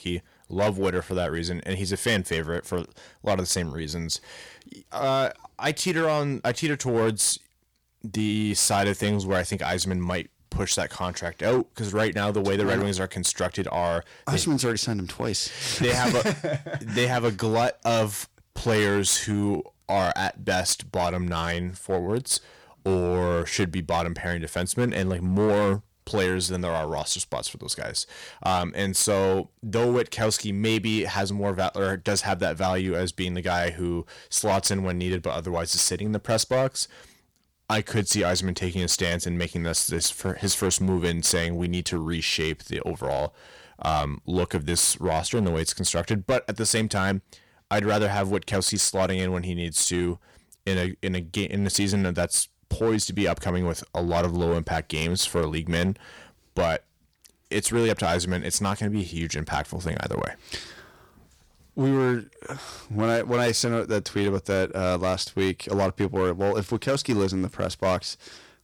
Love Witter for that reason, and he's a fan favorite for a lot of the same reasons. Uh, I teeter on. I teeter towards the side of things where I think Eisman might push that contract out because right now the way the I Red know. Wings are constructed are baseman's already signed them twice they have a they have a glut of players who are at best bottom nine forwards or should be bottom pairing defensemen and like more players than there are roster spots for those guys um, and so though witkowski maybe has more value, or does have that value as being the guy who slots in when needed but otherwise is sitting in the press box, I could see Eisman taking a stance and making this, this for his first move in, saying we need to reshape the overall um, look of this roster and the way it's constructed. But at the same time, I'd rather have what Kelsey's slotting in when he needs to in a in a ga- in a a season that's poised to be upcoming with a lot of low impact games for a league man. But it's really up to Eisman. It's not going to be a huge impactful thing either way. We were when I, when I sent out that tweet about that uh, last week. A lot of people were, well, if Wachowski lives in the press box,